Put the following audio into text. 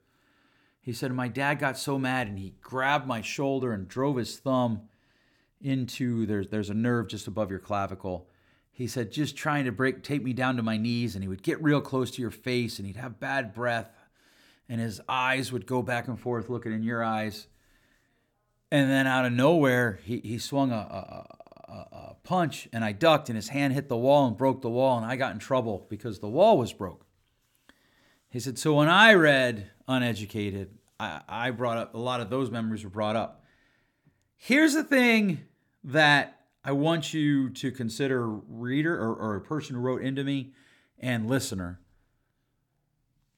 He said, My dad got so mad and he grabbed my shoulder and drove his thumb into there's, there's a nerve just above your clavicle. He said, Just trying to break, take me down to my knees. And he would get real close to your face and he'd have bad breath. And his eyes would go back and forth looking in your eyes. And then out of nowhere, he, he swung a, a, a, a punch and I ducked and his hand hit the wall and broke the wall. And I got in trouble because the wall was broke. He said, So when I read Uneducated, I brought up a lot of those memories were brought up. Here's the thing that I want you to consider, reader, or, or a person who wrote into me, and listener.